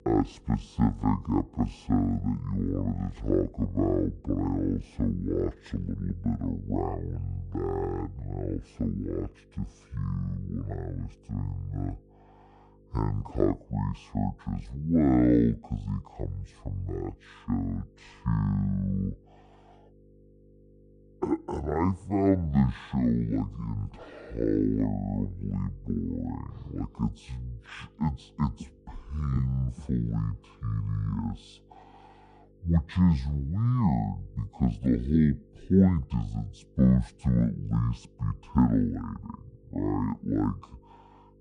a specific episode that you wanted to talk about, but I also watched a little bit around that. And I also watched a few when I was doing the Hancock research as well because he comes from that show too and i found the show like intolerably boring like it's it's it's painfully tedious which is weird because the whole point is it's supposed to at least be titillating right like